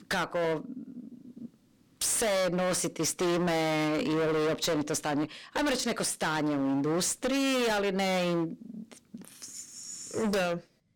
kako se nositi s time ili općenito stanje. Ajmo reći neko stanje u industriji, ali ne... In... Da.